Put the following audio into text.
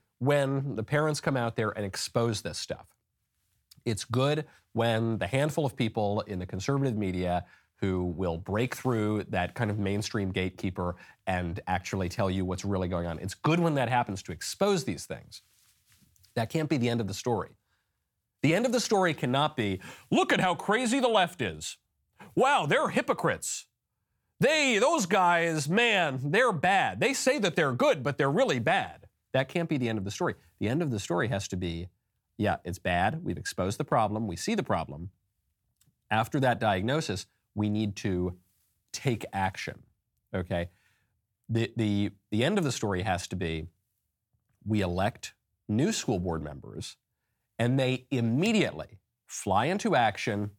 when the parents come out there and expose this stuff. It's good when the handful of people in the conservative media who will break through that kind of mainstream gatekeeper and actually tell you what's really going on. It's good when that happens to expose these things. That can't be the end of the story. The end of the story cannot be look at how crazy the left is. Wow, they're hypocrites. They, those guys, man, they're bad. They say that they're good, but they're really bad. That can't be the end of the story. The end of the story has to be yeah it's bad we've exposed the problem we see the problem after that diagnosis we need to take action okay the, the, the end of the story has to be we elect new school board members and they immediately fly into action